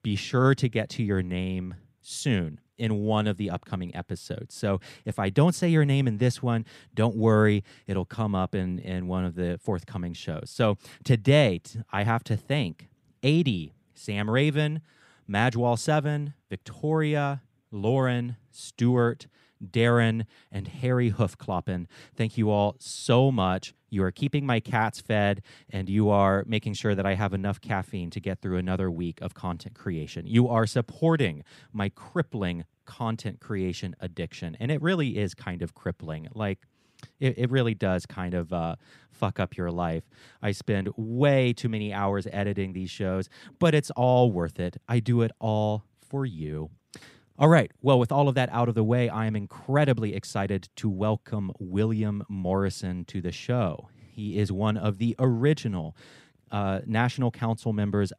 be sure to get to your name soon in one of the upcoming episodes so if i don't say your name in this one don't worry it'll come up in, in one of the forthcoming shows so to date i have to thank 80, Sam Raven, MadgeWall7, Victoria, Lauren, Stuart, Darren, and Harry Hoofkloppen. Thank you all so much. You are keeping my cats fed and you are making sure that I have enough caffeine to get through another week of content creation. You are supporting my crippling content creation addiction. And it really is kind of crippling. Like, it, it really does kind of uh, fuck up your life i spend way too many hours editing these shows but it's all worth it i do it all for you all right well with all of that out of the way i am incredibly excited to welcome william morrison to the show he is one of the original uh, national council members